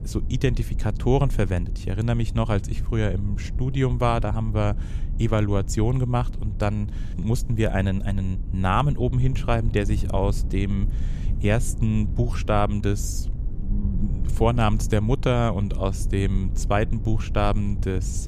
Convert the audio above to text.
so Identifikatoren verwendet. Ich erinnere mich noch, als ich früher im Studium war, da haben wir Evaluation gemacht und dann mussten wir einen, einen Namen oben hinschreiben, der sich aus dem ersten Buchstaben des Vornamens der Mutter und aus dem zweiten Buchstaben des